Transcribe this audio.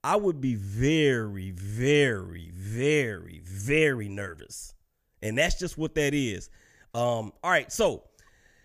I would be very, very, very, very nervous. And that's just what that is. Um, all right. So